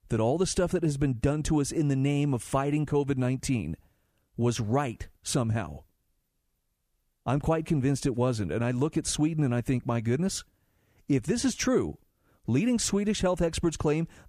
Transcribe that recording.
that all the stuff that has been done to us in the name of fighting covid-19 was right somehow i'm quite convinced it wasn't and i look at sweden and i think my goodness if this is true leading swedish health experts claim